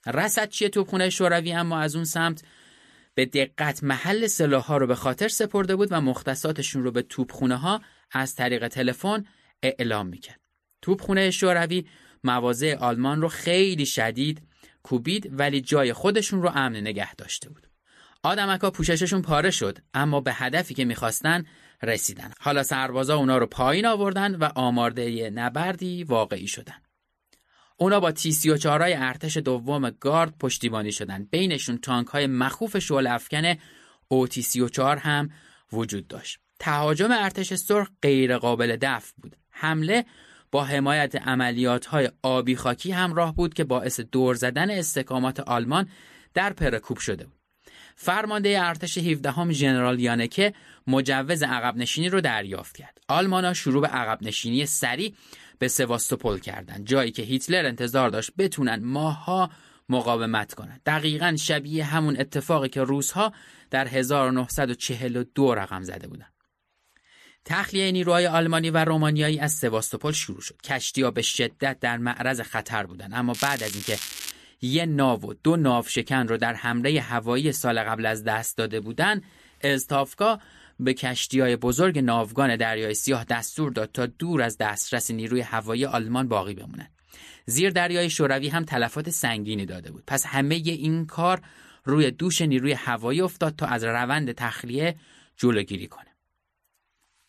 رسد چیه توبخونه شوروی اما از اون سمت به دقت محل سلاح ها رو به خاطر سپرده بود و مختصاتشون رو به توپخونه از طریق تلفن اعلام میکرد. توپ خونه شوروی مواضع آلمان رو خیلی شدید کوبید ولی جای خودشون رو امن نگه داشته بود. آدمکا پوشششون پاره شد اما به هدفی که میخواستن رسیدن. حالا سربازا اونا رو پایین آوردن و آمارده نبردی واقعی شدن. اونا با تی سی و ارتش دوم گارد پشتیبانی شدن. بینشون تانک های مخوف شل افکن او تی سی و چار هم وجود داشت. تهاجم ارتش سرخ غیر قابل دفع بود. حمله با حمایت عملیات های آبی خاکی همراه بود که باعث دور زدن استقامات آلمان در پرکوب شده بود. فرمانده ارتش 17 هم جنرال یانکه مجوز عقب نشینی رو دریافت کرد. آلمان ها شروع به عقب نشینی سریع به سواستوپول کردند، جایی که هیتلر انتظار داشت بتونن ماها مقاومت کنند. دقیقا شبیه همون اتفاقی که روزها در 1942 رقم زده بودند. تخلیه نیروهای آلمانی و رومانیایی از سواستوپل شروع شد کشتی ها به شدت در معرض خطر بودند اما بعد از اینکه یه ناو و دو ناو شکن رو در حمله هوایی سال قبل از دست داده بودند استافکا به کشتی های بزرگ ناوگان دریای سیاه دستور داد تا دور از دسترس نیروی هوایی آلمان باقی بمونند زیر دریای شوروی هم تلفات سنگینی داده بود پس همه این کار روی دوش نیروی هوایی افتاد تا از روند تخلیه جلوگیری کنه